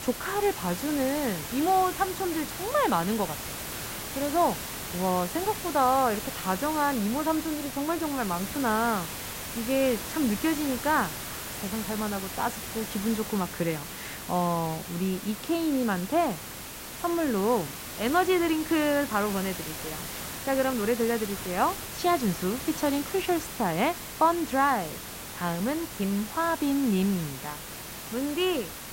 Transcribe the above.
조카를 봐주는 이모 삼촌들 정말 많은 것 같아요. 그래서 와 생각보다 이렇게 다정한 이모 삼촌들이 정말 정말 많구나. 이게 참 느껴지니까 하, 세상 살만하고 따스고 기분 좋고 막 그래요. 어 우리 이케인이한테 선물로 에너지 드링크 바로 보내드릴게요. 자 그럼 노래 들려드릴게요. 시아준수 피처링 쿨숄스타의 Fun Drive. 다음은 김화빈 님입니다. 뭉디.